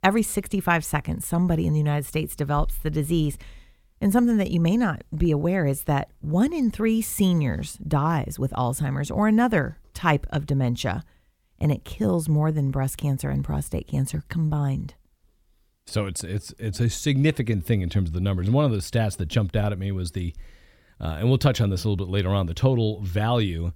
every 65 seconds, somebody in the United States develops the disease. And something that you may not be aware is that one in three seniors dies with Alzheimer's or another type of dementia, and it kills more than breast cancer and prostate cancer combined. So, it's, it's, it's a significant thing in terms of the numbers. And one of the stats that jumped out at me was the, uh, and we'll touch on this a little bit later on the total value